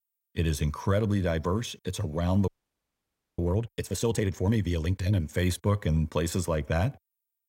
It is incredibly diverse. It's around the world. It's facilitated for me via LinkedIn and Facebook and places like that.